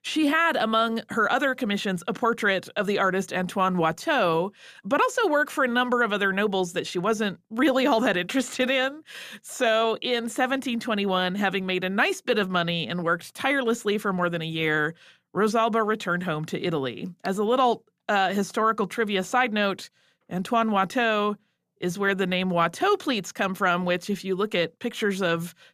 She had among her other commissions a portrait of the artist Antoine Watteau, but also work for a number of other nobles that she wasn't really all that interested in. So, in 1721, having made a nice bit of money and worked tirelessly for more than a year, Rosalba returned home to Italy. As a little uh, historical trivia side note, Antoine Watteau is where the name Watteau pleats come from, which, if you look at pictures of